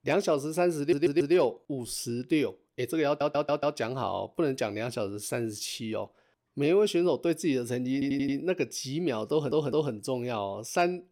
两小时三十六五十六。诶、欸，这个要讲好，不能讲两小时三十七哦。每一位选手对自己的成绩，那个几秒都很重要哦。三